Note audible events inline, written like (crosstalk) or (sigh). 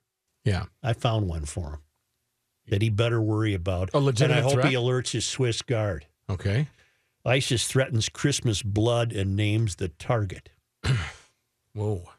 Yeah, I found one for him that he better worry about. Oh, legitimate And I hope threat? he alerts his Swiss guard. Okay. ISIS threatens Christmas blood and names the target. (sighs) Whoa.